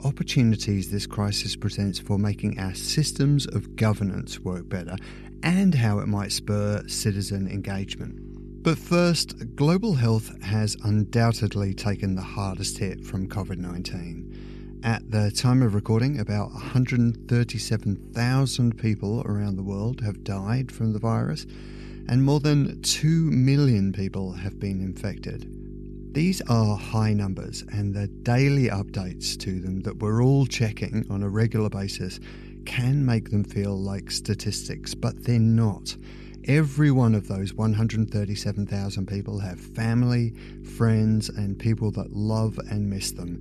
opportunities this crisis presents for making our systems of governance work better and how it might spur citizen engagement. But first, global health has undoubtedly taken the hardest hit from COVID 19. At the time of recording, about 137,000 people around the world have died from the virus, and more than 2 million people have been infected. These are high numbers, and the daily updates to them that we're all checking on a regular basis can make them feel like statistics, but they're not. Every one of those 137,000 people have family, friends, and people that love and miss them.